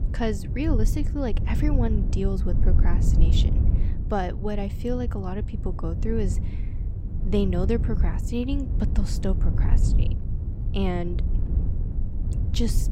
Because realistically, like everyone deals with procrastination. But what I feel like a lot of people go through is. They know they're procrastinating, but they'll still procrastinate. And just